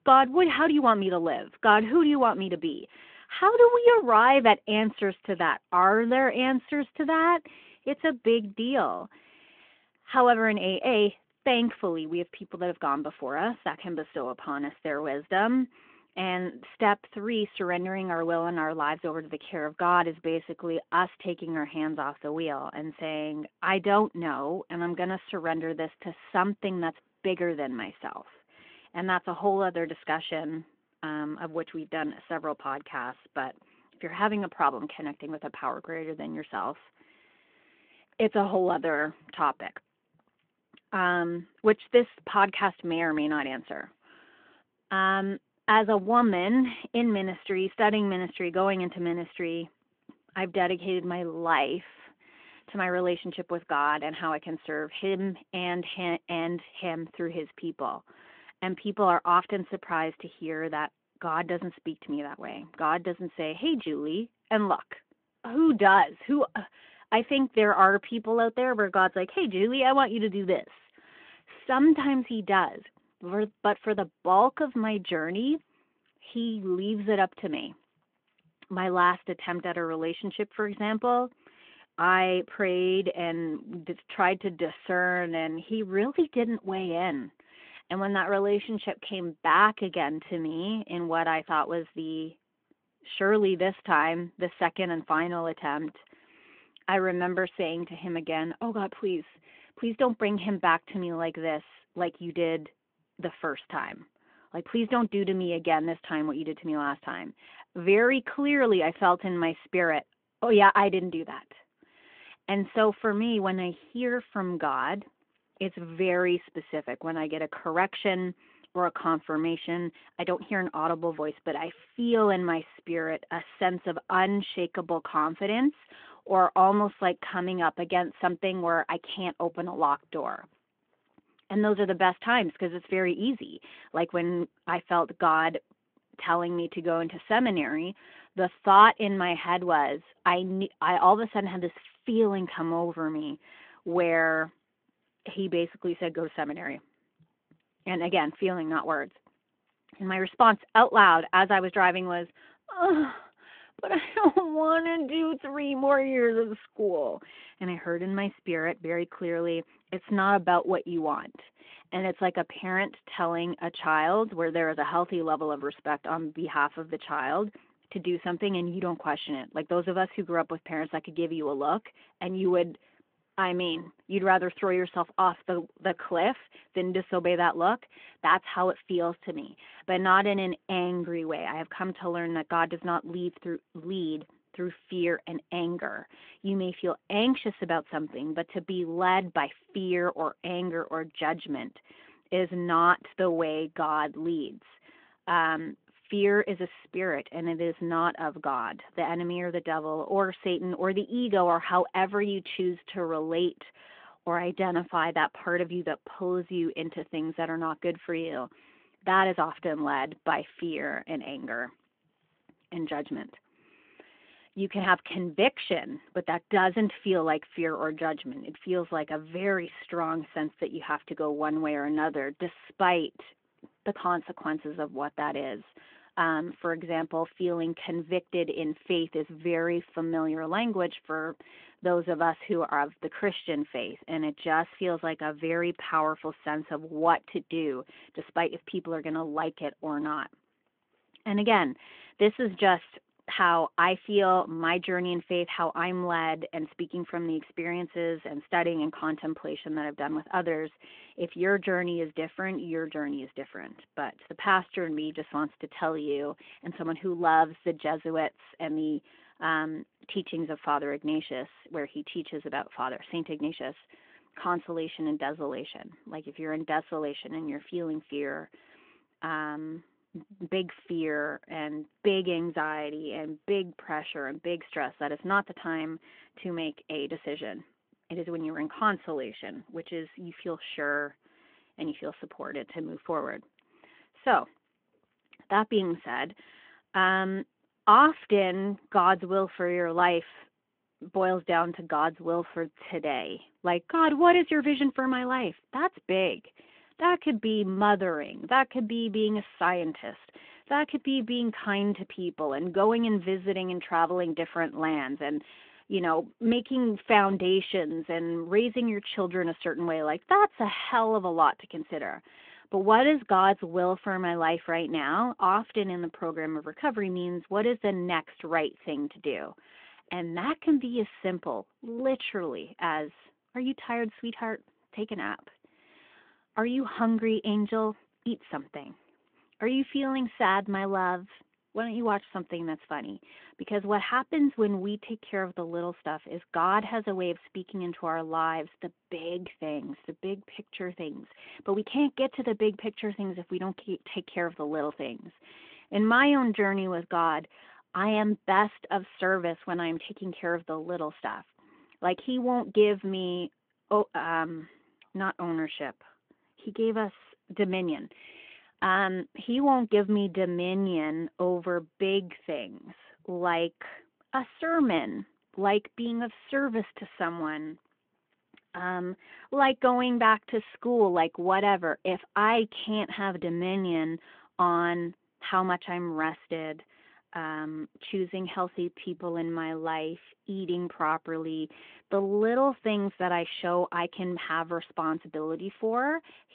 god would how do you want me to live god who do you want me to be how do we arrive at answers to that are there answers to that it's a big deal however in aa Thankfully, we have people that have gone before us that can bestow upon us their wisdom. And step three, surrendering our will and our lives over to the care of God, is basically us taking our hands off the wheel and saying, I don't know, and I'm going to surrender this to something that's bigger than myself. And that's a whole other discussion, um, of which we've done several podcasts. But if you're having a problem connecting with a power greater than yourself, it's a whole other topic um which this podcast may or may not answer. Um as a woman in ministry, studying ministry, going into ministry, I've dedicated my life to my relationship with God and how I can serve him and him and him through his people. And people are often surprised to hear that God doesn't speak to me that way. God doesn't say, "Hey Julie, and look, who does who i think there are people out there where god's like hey julie i want you to do this sometimes he does but for the bulk of my journey he leaves it up to me my last attempt at a relationship for example i prayed and just tried to discern and he really didn't weigh in and when that relationship came back again to me in what i thought was the Surely, this time, the second and final attempt, I remember saying to him again, Oh God, please, please don't bring him back to me like this, like you did the first time. Like, please don't do to me again this time what you did to me last time. Very clearly, I felt in my spirit, Oh, yeah, I didn't do that. And so, for me, when I hear from God, it's very specific. When I get a correction, or a confirmation. I don't hear an audible voice, but I feel in my spirit a sense of unshakable confidence or almost like coming up against something where I can't open a locked door. And those are the best times because it's very easy. Like when I felt God telling me to go into seminary, the thought in my head was I I all of a sudden had this feeling come over me where he basically said go to seminary. And again, feeling, not words. And my response out loud as I was driving was, oh, but I don't want to do three more years of school. And I heard in my spirit very clearly, it's not about what you want. And it's like a parent telling a child where there is a healthy level of respect on behalf of the child to do something and you don't question it. Like those of us who grew up with parents that could give you a look and you would. I mean, you'd rather throw yourself off the, the cliff than disobey that look. That's how it feels to me, but not in an angry way. I have come to learn that God does not lead through, lead through fear and anger. You may feel anxious about something, but to be led by fear or anger or judgment is not the way God leads. Um, Fear is a spirit and it is not of God. The enemy or the devil or Satan or the ego or however you choose to relate or identify that part of you that pulls you into things that are not good for you. That is often led by fear and anger and judgment. You can have conviction, but that doesn't feel like fear or judgment. It feels like a very strong sense that you have to go one way or another, despite. The consequences of what that is. Um, for example, feeling convicted in faith is very familiar language for those of us who are of the Christian faith. And it just feels like a very powerful sense of what to do, despite if people are going to like it or not. And again, this is just how i feel my journey in faith how i'm led and speaking from the experiences and studying and contemplation that i've done with others if your journey is different your journey is different but the pastor and me just wants to tell you and someone who loves the jesuits and the um, teachings of father ignatius where he teaches about father saint ignatius consolation and desolation like if you're in desolation and you're feeling fear um, Big fear and big anxiety and big pressure and big stress. That is not the time to make a decision. It is when you're in consolation, which is you feel sure and you feel supported to move forward. So, that being said, um, often God's will for your life boils down to God's will for today. Like, God, what is your vision for my life? That's big. That could be mothering. That could be being a scientist. That could be being kind to people and going and visiting and traveling different lands and, you know, making foundations and raising your children a certain way. Like, that's a hell of a lot to consider. But what is God's will for my life right now? Often in the program of recovery, means what is the next right thing to do? And that can be as simple, literally, as Are you tired, sweetheart? Take a nap. Are you hungry, angel? Eat something. Are you feeling sad, my love? Why don't you watch something that's funny? Because what happens when we take care of the little stuff is God has a way of speaking into our lives the big things, the big picture things. But we can't get to the big picture things if we don't take care of the little things. In my own journey with God, I am best of service when I am taking care of the little stuff. Like he won't give me oh, um not ownership he gave us dominion. Um, he won't give me dominion over big things like a sermon, like being of service to someone, um, like going back to school, like whatever. If I can't have dominion on how much I'm rested, um choosing healthy people in my life eating properly the little things that i show i can have responsibility for